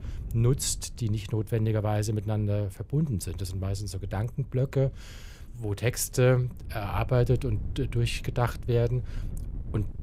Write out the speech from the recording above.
nutzt, die nicht notwendigerweise miteinander verbunden sind. Das sind meistens so Gedankenblöcke wo Texte erarbeitet und durchgedacht werden und